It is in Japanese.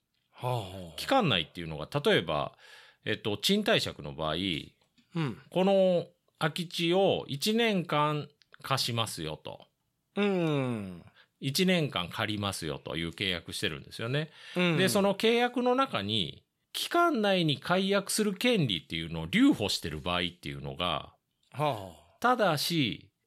、はあ、期間内っていうのが、例えば、えっと、賃対策の場合、うん、この空き地を1年間貸しますよと。うーん。一年間借りますよという契約してるんですよね。で、その契約の中に、期間内に解約する権利っていうのを留保してる場合っていうのが、ただし